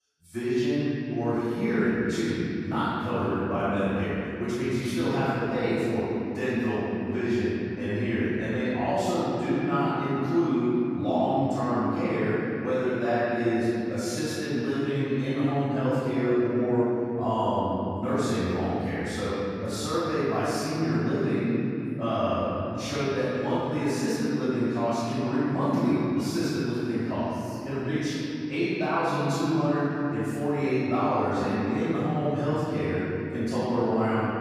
vision or hearing excuse me not covered by medicare which means you still have to pay for dental vision and hearing and they also do not include long-term care whether that is assisted living in-home health care or um, nursing home care so a survey by senior living uh, showed that monthly assisted living costs can reach monthly assisted living costs can reach Eight thousand two hundred and forty eight dollars, and in home health care can total around